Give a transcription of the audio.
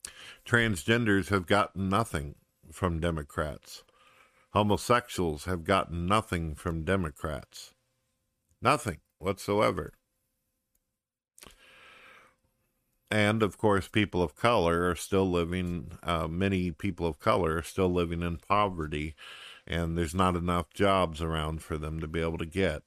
Transgenders have gotten nothing from Democrats. Homosexuals have gotten nothing from Democrats. Nothing whatsoever. And of course, people of color are still living, uh, many people of color are still living in poverty, and there's not enough jobs around for them to be able to get.